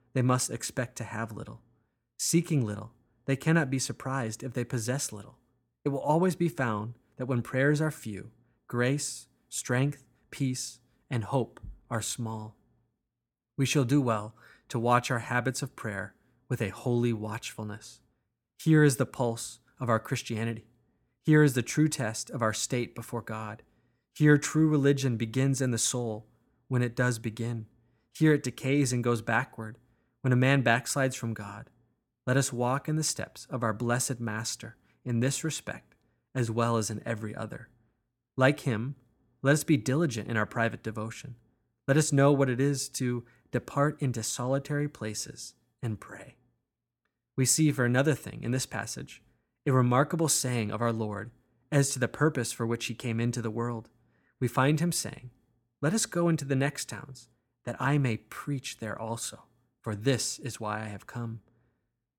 they must expect to have little. Seeking little, they cannot be surprised if they possess little. It will always be found that when prayers are few, grace, strength, peace, and hope are small. We shall do well to watch our habits of prayer with a holy watchfulness. Here is the pulse of our Christianity. Here is the true test of our state before God. Here, true religion begins in the soul when it does begin. Here it decays and goes backward when a man backslides from God. Let us walk in the steps of our blessed Master in this respect as well as in every other. Like him, let us be diligent in our private devotion. Let us know what it is to depart into solitary places and pray. We see, for another thing, in this passage, a remarkable saying of our Lord as to the purpose for which he came into the world. We find him saying, Let us go into the next towns that I may preach there also for this is why I have come